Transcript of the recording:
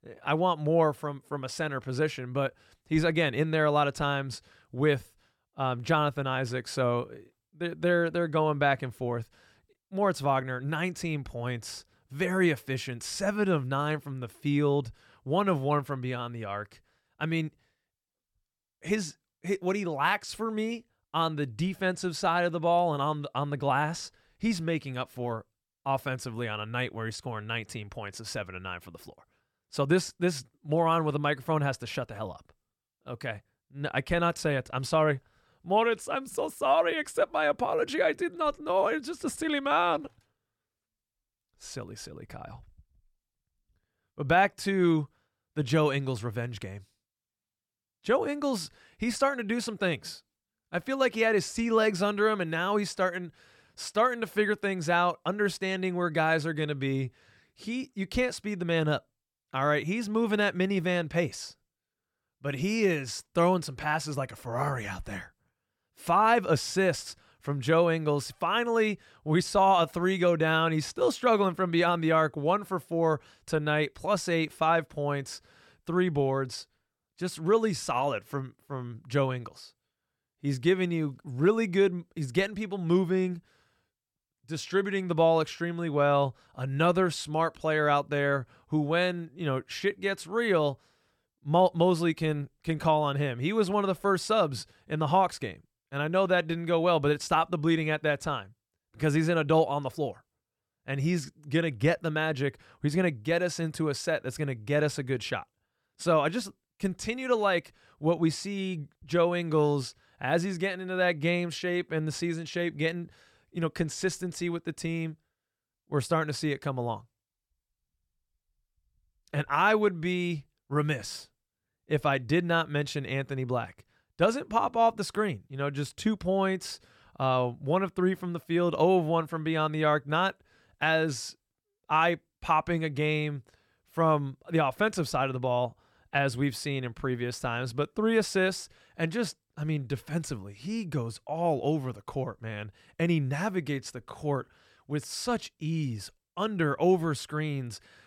I want more from from a center position, but he's again in there a lot of times with. Um, Jonathan Isaac. So they're they're they're going back and forth. Moritz Wagner, 19 points, very efficient. Seven of nine from the field, one of one from beyond the arc. I mean, his, his what he lacks for me on the defensive side of the ball and on on the glass, he's making up for offensively on a night where he's scoring 19 points of seven of nine for the floor. So this this moron with a microphone has to shut the hell up. Okay, no, I cannot say it. I'm sorry. Moritz, I'm so sorry. Accept my apology. I did not know. He's just a silly man. Silly, silly Kyle. But back to the Joe Ingles revenge game. Joe Ingles, he's starting to do some things. I feel like he had his sea legs under him and now he's starting starting to figure things out, understanding where guys are going to be. He you can't speed the man up. All right, he's moving at minivan pace. But he is throwing some passes like a Ferrari out there. 5 assists from Joe Ingles. Finally, we saw a 3 go down. He's still struggling from beyond the arc. 1 for 4 tonight, plus 8 5 points, 3 boards. Just really solid from from Joe Ingles. He's giving you really good, he's getting people moving, distributing the ball extremely well. Another smart player out there who when, you know, shit gets real, Mosley can can call on him. He was one of the first subs in the Hawks game. And I know that didn't go well, but it stopped the bleeding at that time because he's an adult on the floor. And he's going to get the magic. He's going to get us into a set that's going to get us a good shot. So, I just continue to like what we see Joe Ingles as he's getting into that game shape and the season shape, getting, you know, consistency with the team. We're starting to see it come along. And I would be remiss if I did not mention Anthony Black. Doesn't pop off the screen. You know, just two points, uh, one of three from the field, O of one from beyond the arc. Not as I popping a game from the offensive side of the ball as we've seen in previous times, but three assists, and just, I mean, defensively, he goes all over the court, man, and he navigates the court with such ease under over screens,